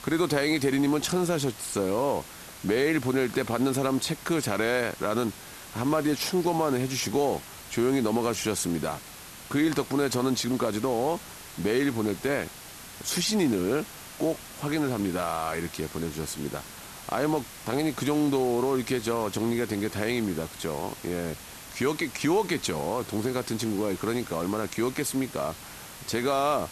그래도 다행히 대리님은 천사셨어요. 메일 보낼 때 받는 사람 체크 잘해. 라는 한마디의 충고만 해주시고 조용히 넘어가 주셨습니다. 그일 덕분에 저는 지금까지도 메일 보낼 때 수신인을 꼭 확인을 합니다. 이렇게 보내주셨습니다. I'm 당연히 그 정도로 이렇게 저 정리가 된게 다행입니다, 그죠 예, 귀엽게 귀엽겠죠. 동생 같은 친구가 그러니까 얼마나 귀엽겠습니까? 제가